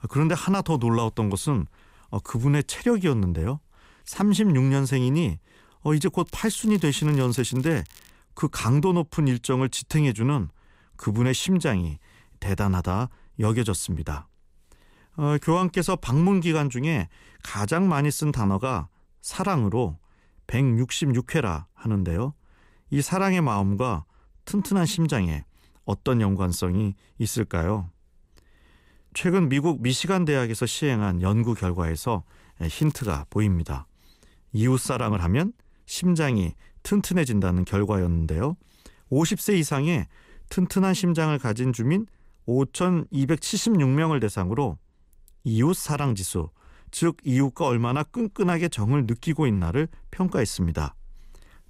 그런데 하나 더 놀라웠던 것은 그분의 체력이었는데요. 36년생이니 이제 곧 8순이 되시는 연세신데 그 강도 높은 일정을 지탱해주는 그분의 심장이 대단하다 여겨졌습니다. 어, 교황께서 방문 기간 중에 가장 많이 쓴 단어가 사랑으로 166회라 하는데요. 이 사랑의 마음과 튼튼한 심장에 어떤 연관성이 있을까요? 최근 미국 미시간 대학에서 시행한 연구 결과에서 힌트가 보입니다. 이웃사랑을 하면 심장이 튼튼해진다는 결과였는데요. 50세 이상의 튼튼한 심장을 가진 주민 5,276명을 대상으로 이웃 사랑 지수, 즉, 이웃과 얼마나 끈끈하게 정을 느끼고 있나를 평가했습니다.